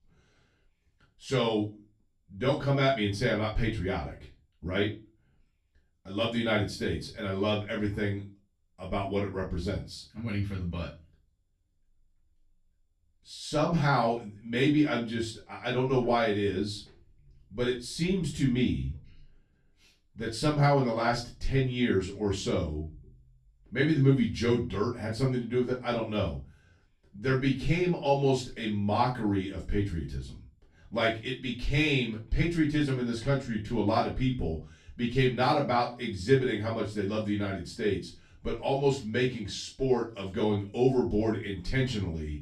so don't come at me and say i'm not patriotic. right? i love the united states and i love everything about what it represents. i'm waiting for the butt. somehow, maybe i'm just, i don't know why it is, but it seems to me, that somehow in the last 10 years or so maybe the movie Joe Dirt had something to do with it I don't know there became almost a mockery of patriotism like it became patriotism in this country to a lot of people became not about exhibiting how much they love the United States but almost making sport of going overboard intentionally